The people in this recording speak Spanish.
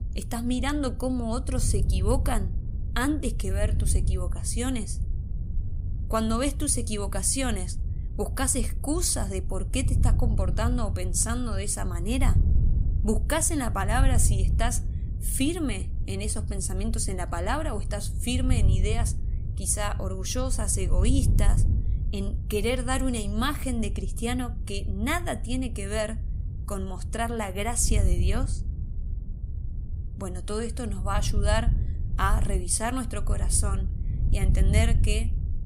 ¿Estás mirando cómo otros se equivocan antes que ver tus equivocaciones? Cuando ves tus equivocaciones, ¿buscas excusas de por qué te estás comportando o pensando de esa manera? ¿Buscas en la palabra si estás firme en esos pensamientos en la palabra o estás firme en ideas quizá orgullosas, egoístas, en querer dar una imagen de cristiano que nada tiene que ver con mostrar la gracia de Dios? Bueno, todo esto nos va a ayudar a revisar nuestro corazón y a entender que